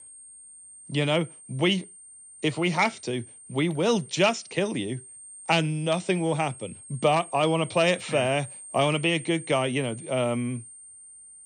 you know we if we have to we will just kill you and nothing will happen but i want to play it fair i want to be a good guy you know um